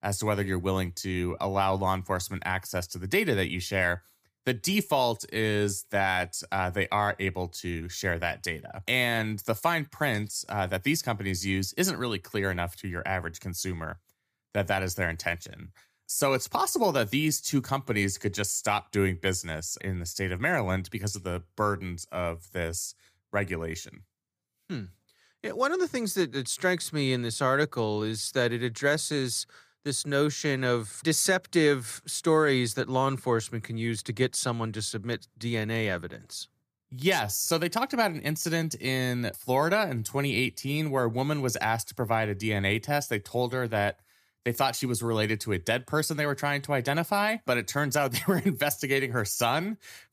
as to whether you're willing to allow law enforcement access to the data that you share, the default is that uh, they are able to share that data. And the fine print uh, that these companies use isn't really clear enough to your average consumer that that is their intention. So it's possible that these two companies could just stop doing business in the state of Maryland because of the burdens of this regulation hmm yeah, one of the things that, that strikes me in this article is that it addresses this notion of deceptive stories that law enforcement can use to get someone to submit DNA evidence yes so they talked about an incident in Florida in 2018 where a woman was asked to provide a DNA test they told her that, they thought she was related to a dead person they were trying to identify, but it turns out they were investigating her son